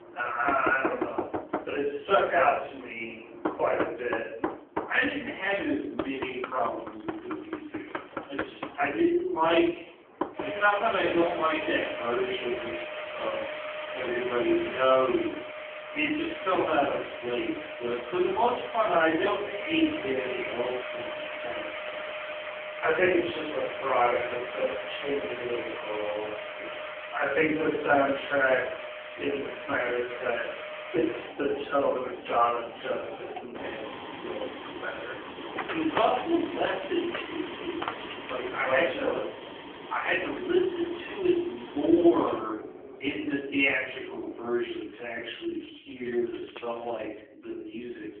I, I don't know but it stuck out to me quite a bit i didn't have as many problems with the music i just i didn't like it's not that i don't like that version of everybody knows it just felt out of place but for the most part i don't hate danny elfman's soundtrack i think it's just a product of the changes overall yeah i think the soundtrack in the snyder cut fits the tone of dawn of justice and man of steel better it was also less intrusive like Much I, had to, less. I had to listen to it more in the theatrical version to actually hear the song, like the music